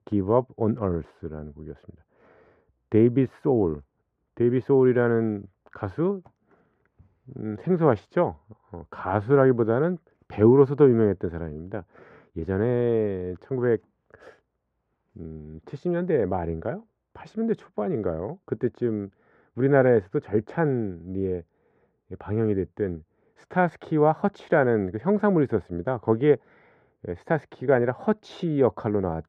give up on e a 라는 곡이었습니다 데이빗 소울 데이빗 소울이라는 가수 음, 생소하시죠? 어, 가수라기보다는 배우로서 도 유명했던 사람입니다 예전에 1970년대 1900... 음, 말인가요? (80년대) 초반인가요 그때쯤 우리나라에서도 절찬리에 방영이 됐던 스타스키와 허치라는 그 형상물이 있었습니다 거기에 스타스키가 아니라 허치 역할로